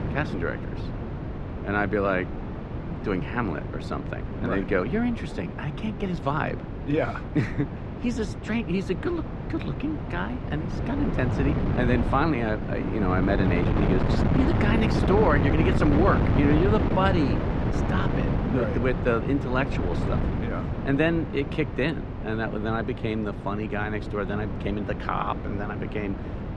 casting directors, and I'd be like doing Hamlet or something, and right. they'd go, "You're interesting. I can't get his vibe. Yeah. he's a straight, He's a good look, good looking guy, and he's got intensity. And then finally, I, I, you know, I met an agent, and he goes, "Just be the guy next door, and you're going to get some work. You know, you're the buddy." Stop it with, right. with the intellectual stuff. Yeah, and then it kicked in, and that, then I became the funny guy next door. Then I became the cop, and then I became